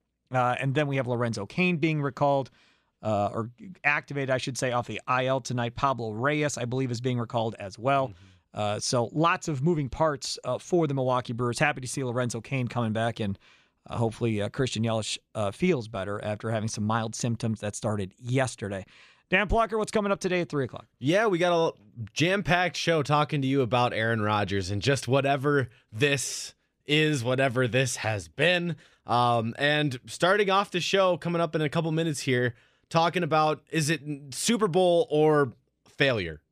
and then we have Lorenzo Kane being recalled uh, or activated, I should say, off the IL tonight. Pablo Reyes, I believe, is being recalled as well. Mm-hmm. Uh, so lots of moving parts uh, for the Milwaukee Brewers. Happy to see Lorenzo Kane coming back, and uh, hopefully uh, Christian Yelich uh, feels better after having some mild symptoms that started yesterday. Dan Plucker, what's coming up today at three o'clock? Yeah, we got a jam-packed show talking to you about Aaron Rodgers and just whatever this is, whatever this has been. Um, and starting off the show, coming up in a couple minutes here, talking about is it Super Bowl or? Failure,